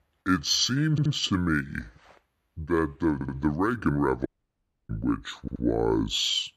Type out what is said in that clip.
it seems to me that the, the Reagan Revolution, which was